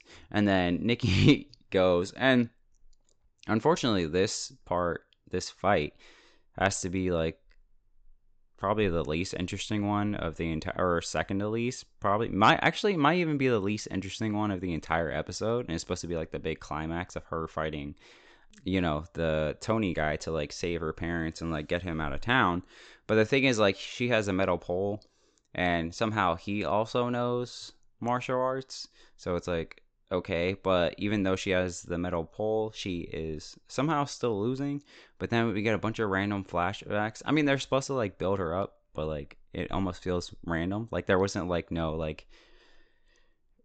and then nikki goes and unfortunately this part this fight has to be like Probably the least interesting one of the entire, or second to least, probably my actually might even be the least interesting one of the entire episode. And it's supposed to be like the big climax of her fighting, you know, the Tony guy to like save her parents and like get him out of town. But the thing is, like, she has a metal pole and somehow he also knows martial arts. So it's like. Okay, but even though she has the metal pole, she is somehow still losing. But then we get a bunch of random flashbacks. I mean, they're supposed to like build her up, but like it almost feels random. Like there wasn't like no like